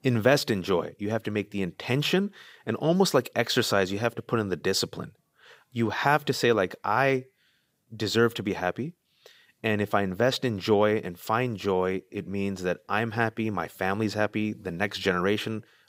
invest in joy you have to make the intention and almost like exercise you have to put in the discipline you have to say like i deserve to be happy and if i invest in joy and find joy it means that i'm happy my family's happy the next generation